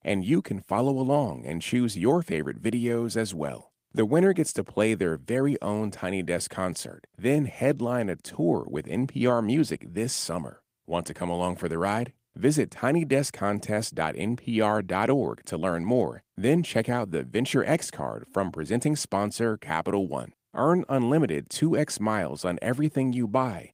and you can follow along and choose your favorite videos as well. The winner gets to play their very own Tiny Desk concert, then headline a tour with NPR Music this summer. Want to come along for the ride? Visit tinydeskcontest.npr.org to learn more. Then check out the Venture X card from presenting sponsor Capital One. Earn unlimited 2x miles on everything you buy